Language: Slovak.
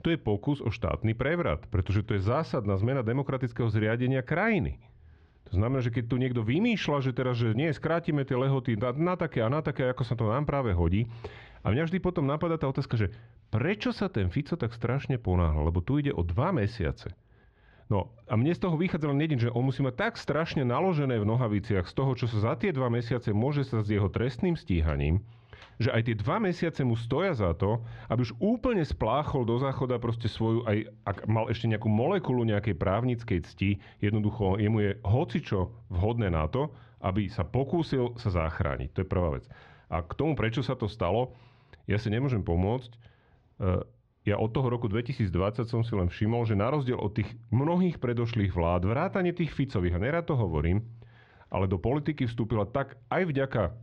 To je pokus o štátny prevrat, pretože to je zásadná zmena demokratického zriadenia krajiny. To znamená, že keď tu niekto vymýšľa, že teraz, že nie, skrátime tie lehoty na, na také a na také, ako sa to nám práve hodí, a mňa vždy potom napadá tá otázka, že prečo sa ten Fico tak strašne ponáhľal, lebo tu ide o dva mesiace. No a mne z toho vychádza len že on musí mať tak strašne naložené v nohaviciach z toho, čo sa za tie dva mesiace môže sa s jeho trestným stíhaním, že aj tie dva mesiace mu stoja za to, aby už úplne spláchol do záchoda proste svoju, aj ak mal ešte nejakú molekulu nejakej právnickej cti, jednoducho jemu je hocičo vhodné na to, aby sa pokúsil sa zachrániť. To je prvá vec. A k tomu, prečo sa to stalo, ja si nemôžem pomôcť, ja od toho roku 2020 som si len všimol, že na rozdiel od tých mnohých predošlých vlád, vrátanie tých Ficových, a nerad to hovorím, ale do politiky vstúpila tak aj vďaka